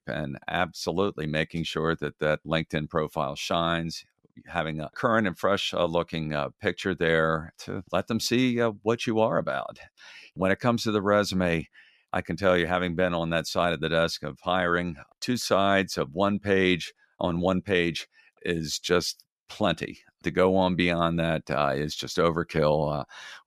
and absolutely making sure that that LinkedIn profile shines having a current and fresh uh, looking uh, picture there to let them see uh, what you are about. When it comes to the resume, I can tell you having been on that side of the desk of hiring two sides of one page on one page is just plenty. To go on beyond that uh, is just overkill. Uh,